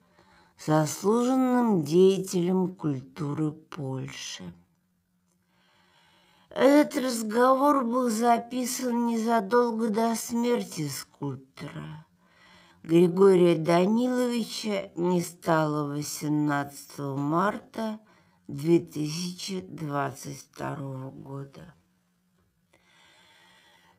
заслуженным деятелем культуры Польши. Этот разговор был записан незадолго до смерти скульптора – Григория Даниловича не стало 18 марта 2022 года.